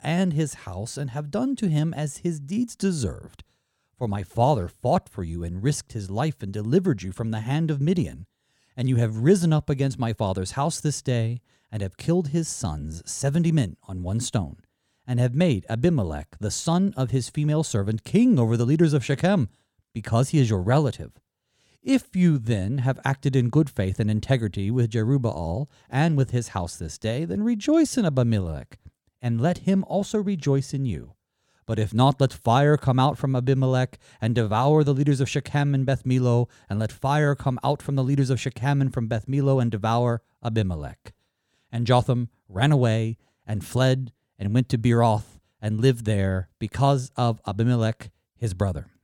and his house and have done to him as his deeds deserved for my father fought for you and risked his life and delivered you from the hand of Midian and you have risen up against my father's house this day and have killed his sons seventy men on one stone, and have made Abimelech the son of his female servant king over the leaders of Shechem, because he is your relative. If you then have acted in good faith and integrity with Jerubbaal and with his house this day, then rejoice in Abimelech, and let him also rejoice in you. But if not, let fire come out from Abimelech and devour the leaders of Shechem and Beth and let fire come out from the leaders of Shechem and from Beth and devour Abimelech. And Jotham ran away and fled and went to Beeroth and lived there because of Abimelech his brother.